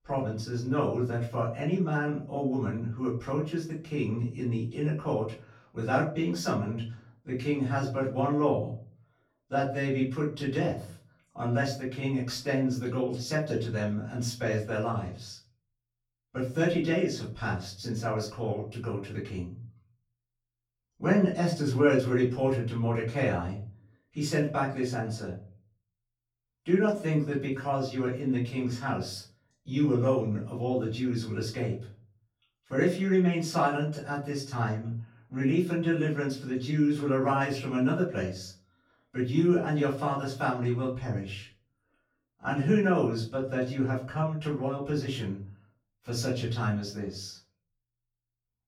provinces know that for any man or woman who approaches the king in the inner court without being summoned, the king has but one law. That they be put to death, unless the king extends the gold sceptre to them and spares their lives. But thirty days have passed since I was called to go to the king. When Esther's words were reported to Mordecai, he sent back this answer Do not think that because you are in the king's house, you alone of all the Jews will escape. For if you remain silent at this time, relief and deliverance for the Jews will arise from another place. But you and your father's family will perish. And who knows but that you have come to royal position for such a time as this?